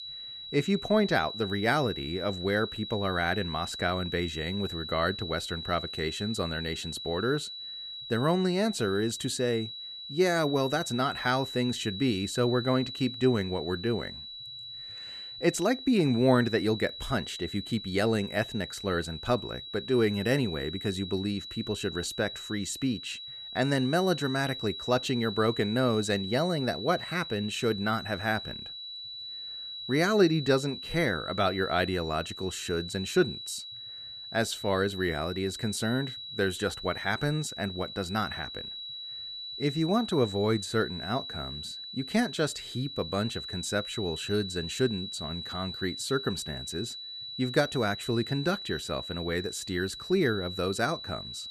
If you point out the reality of where people are at in Moscow and Beijing with regard to Western provocations on their nation's borders, their only answer is to say, yeah, well, that's not how things should be, so we're going to keep doing what we're doing. It's like being warned that you'll get punched if you keep yelling ethnic slurs in public, but doing it anyway because you believe people should respect free speech, and then melodramatically clutching your broken nose and yelling that what happened should not have happened. Reality doesn't care about your ideological shoulds and shouldn'ts. As far as reality is concerned, there's just what happens and what does not happen. If you want to avoid certain outcomes, you can't just heap a bunch of conceptual shoulds and shouldn'ts on concrete circumstances. You've got to actually conduct yourself in a way that steers clear of those outcomes.